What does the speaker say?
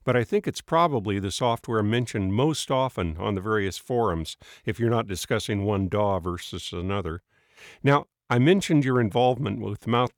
but I think it's probably the software mentioned most often on the various forums, if you're not discussing one DAW versus another. Now I mentioned your involvement with Mouth